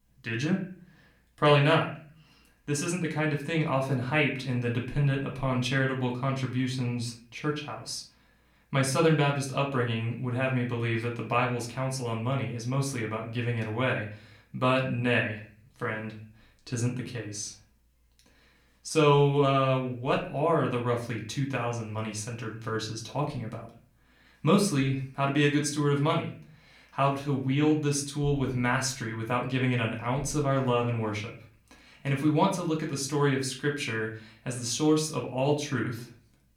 Did you? Probably not. This isn't the kind of thing often hyped in the dependent upon charitable contributions church house. My Southern Baptist upbringing would have me believe that the Bible's counsel on money is mostly about giving it away. But nay, friend, tisn't the case. So, uh, what are the roughly 2,000 money centered verses talking about? Mostly, how to be a good steward of money, how to wield this tool with mastery without giving it an ounce of our love and worship. And if we want to look at the story of Scripture as the source of all truth,